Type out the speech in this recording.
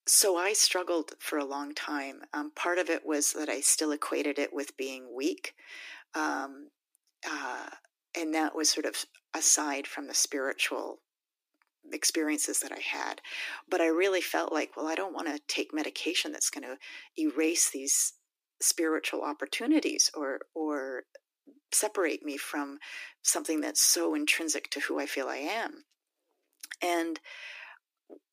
so I struggled for a long time. Um, part of it was that I still equated it with being weak. Um, uh, and that was sort of aside from the spiritual experiences that I had. But I really felt like, well, I don't want to take medication that's gonna erase these spiritual opportunities or or separate me from something that's so intrinsic to who I feel I am. And